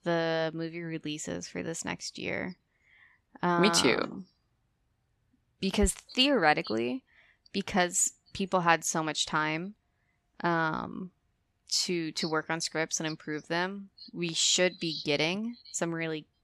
the movie releases for this next year. Um, Me too. Because theoretically, because people had so much time um, to to work on scripts and improve them, we should be getting some really